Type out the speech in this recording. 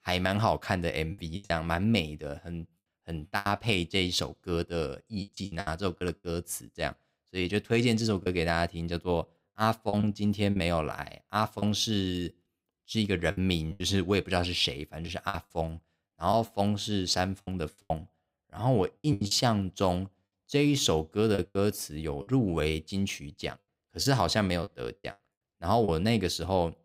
还蛮好看的 MV，这样蛮美的，很。很搭配这一首歌的意境啊，这首歌的歌词这样，所以就推荐这首歌给大家听，叫做《阿峰今天没有来》。阿峰是是一个人名，就是我也不知道是谁，反正就是阿峰。然后峰是山峰的峰。然后我印象中这一首歌的歌词有入围金曲奖，可是好像没有得奖。然后我那个时候